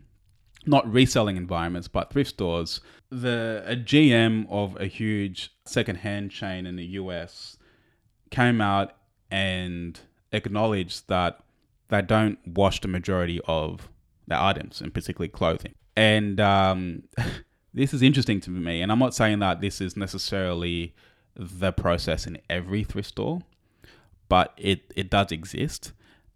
not reselling environments but thrift stores. The, a GM of a huge second hand chain in the US came out and acknowledged that they don't wash the majority of their items and particularly clothing. And um, this is interesting to me and I'm not saying that this is necessarily, the process in every thrift store but it, it does exist